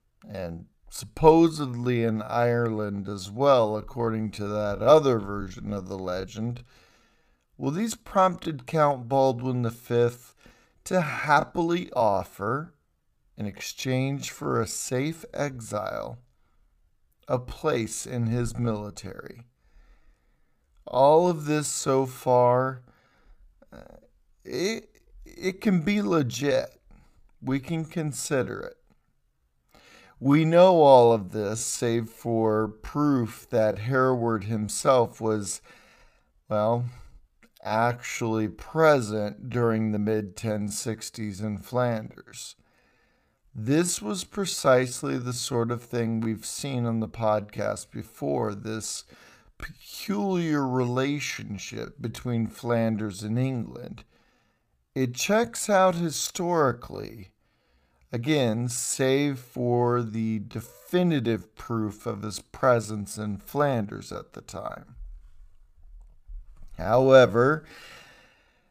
and supposedly in ireland as well according to that other version of the legend. well these prompted count baldwin v to happily offer in exchange for a safe exile a place in his military all of this so far. it, it can be legit we can consider it. We know all of this, save for proof that Hereward himself was, well, actually present during the mid 1060s in Flanders. This was precisely the sort of thing we've seen on the podcast before this peculiar relationship between Flanders and England. It checks out historically, again, save for the definitive proof of his presence in Flanders at the time. However,